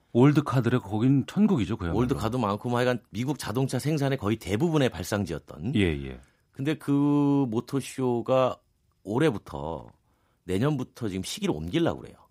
올드카드은 거긴 천국이죠, 그야. 올드카도 많고 뭐 하여간 미국 자동차 생산의 거의 대부분의 발상지였던. 예, 예. 근데 그 모터쇼가 올해부터 내년부터 지금 시기를 옮기려고 그래요.